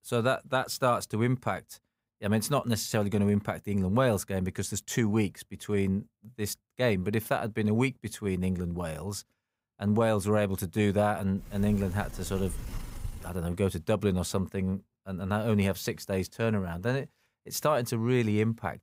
So that that starts to impact. I mean, it's not necessarily going to impact the England Wales game because there's two weeks between this game. But if that had been a week between England Wales, and Wales were able to do that, and, and England had to sort of I don't know, go to Dublin or something, and I only have six days turnaround, then it's it starting to really